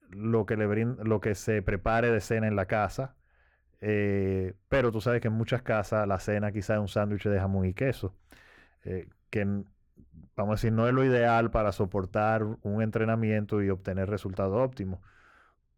lo, que le brind- lo que se prepare de cena en la casa eh, pero tú sabes que en muchas casas la cena quizá es un sándwich de jamón y queso eh, que en, Vamos a decir, no es lo ideal para soportar un entrenamiento y obtener resultados óptimos.